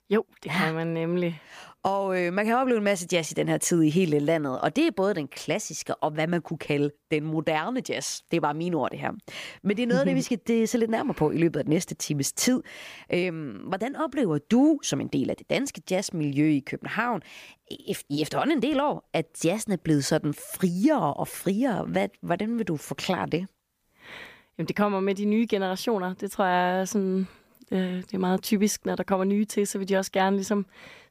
Jo, det har man nemlig. Og øh, man kan opleve en masse jazz i den her tid i hele landet, og det er både den klassiske og hvad man kunne kalde den moderne jazz. Det er bare min ord, det her. Men det er noget af mm-hmm. det, vi skal se lidt nærmere på i løbet af den næste times tid. Øh, hvordan oplever du som en del af det danske jazzmiljø i København, i efterhånden en del år, at jazzene er blevet sådan friere og friere? Hvordan vil du forklare det? Jamen, det kommer med de nye generationer. Det tror jeg sådan... Det er meget typisk, når der kommer nye til, så vil de også gerne ligesom